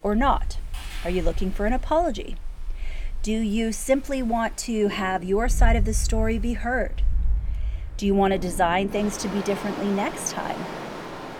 or not? Are you looking for an apology? Do you simply want to have your side of the story be heard? Do you want to design things to be differently next time?